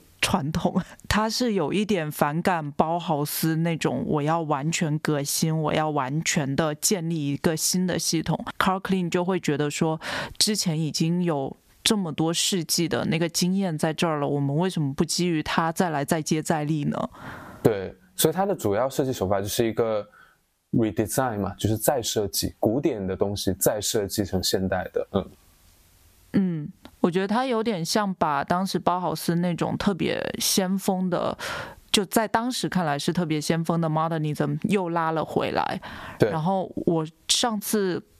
传统，他是有一点反感包豪斯那种我要完全革新，我要完全的建立一个新的系统。c a r c l e i n 就会觉得说，之前已经有这么多世纪的那个经验在这儿了，我们为什么不基于它再来再接再厉呢？对，所以它的主要设计手法就是一个 redesign 嘛，就是再设计，古典的东西再设计成现代的。嗯嗯。我觉得他有点像把当时包豪斯那种特别先锋的，就在当时看来是特别先锋的 modernism 又拉了回来。然后我上次